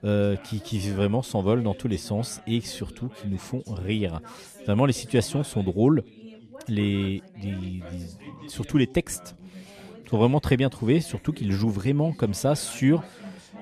euh, qui, qui vraiment s'envolent dans tous les sens, et surtout qui nous font rire. Vraiment, les situations sont drôles, les, les, les, surtout les textes sont vraiment très bien trouvés, surtout qu'ils jouent vraiment comme ça sur